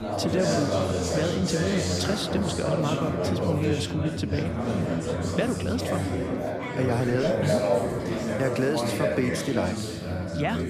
til der, hvor du har været indtil videre, 60, det er måske også et meget godt tidspunkt lige at skulle lidt tilbage. Yeah. Hvad er du gladest for? At jeg har lavet. Mm-hmm. Jeg er gladest for Bates Delight ja.